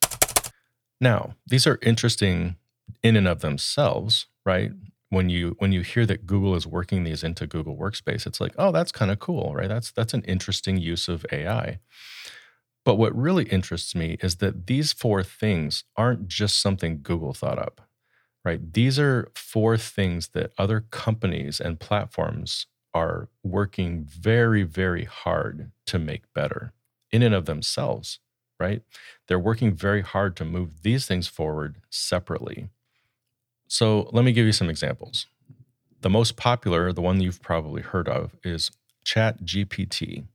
now these are interesting in and of themselves right when you when you hear that google is working these into google workspace it's like oh that's kind of cool right that's that's an interesting use of ai but what really interests me is that these four things aren't just something google thought up Right, these are four things that other companies and platforms are working very very hard to make better in and of themselves, right? They're working very hard to move these things forward separately. So, let me give you some examples. The most popular, the one you've probably heard of is ChatGPT.